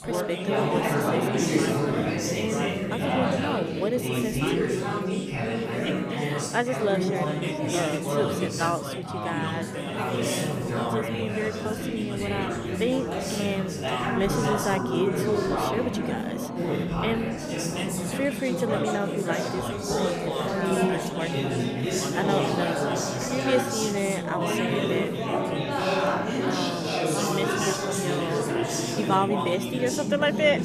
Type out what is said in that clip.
perspective of what success is and i just want to know what is success to you i just love sharing these uh, tips and thoughts with you guys and you just being very close to me and what i think and messages i get to share with you guys and feel free to let me know if you like this and how this worked for you i know in the previous season i was saying that um, messages from your evolving bestie or something like that.